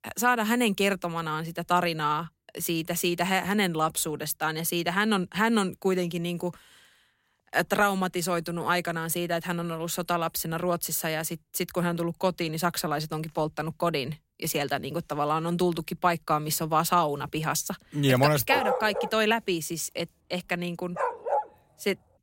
saada hänen kertomanaan sitä tarinaa siitä, siitä hänen lapsuudestaan ja siitä hän on, hän on kuitenkin niin kuin traumatisoitunut aikanaan siitä, että hän on ollut sotalapsena Ruotsissa ja sitten sit kun hän on tullut kotiin, niin saksalaiset onkin polttanut kodin ja sieltä niin kuin tavallaan on tultukin paikkaa, missä on vaan sauna pihassa. Ja monesti... siis käydä kaikki toi läpi, siis et ehkä niin kuin se